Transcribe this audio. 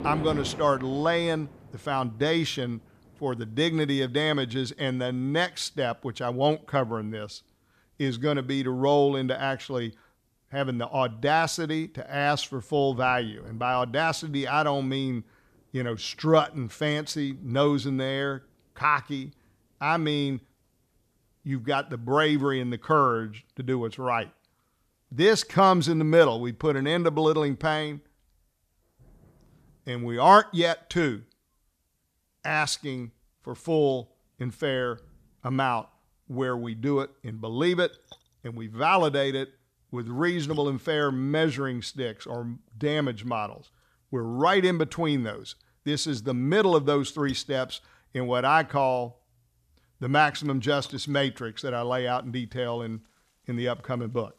I'm going to start laying the foundation for the dignity of damages. And the next step, which I won't cover in this, is going to be to roll into actually. Having the audacity to ask for full value. And by audacity, I don't mean, you know, strutting fancy, nose in the air, cocky. I mean, you've got the bravery and the courage to do what's right. This comes in the middle. We put an end to belittling pain, and we aren't yet to asking for full and fair amount where we do it and believe it and we validate it. With reasonable and fair measuring sticks or damage models. We're right in between those. This is the middle of those three steps in what I call the maximum justice matrix that I lay out in detail in, in the upcoming book.